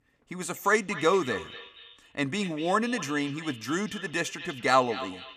he was afraid to go there. And being warned in a dream, he withdrew to the district of Galilee.